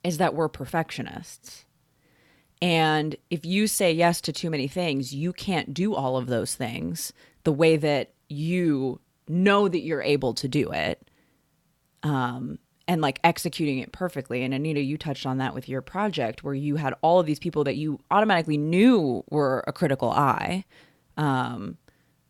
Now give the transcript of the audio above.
is that we're perfectionists and if you say yes to too many things you can't do all of those things the way that you know that you're able to do it um and like executing it perfectly and Anita you touched on that with your project where you had all of these people that you automatically knew were a critical eye um